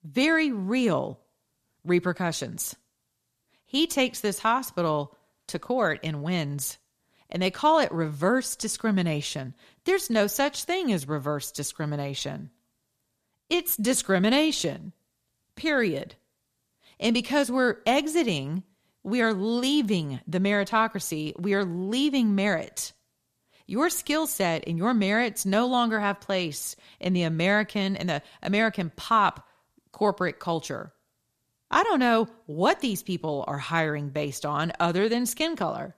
very real repercussions. He takes this hospital to court and wins, and they call it reverse discrimination. There's no such thing as reverse discrimination. It's discrimination, period. And because we're exiting, we are leaving the meritocracy, we are leaving merit. Your skill set and your merits no longer have place in the American and the American pop corporate culture. I don't know what these people are hiring based on other than skin color.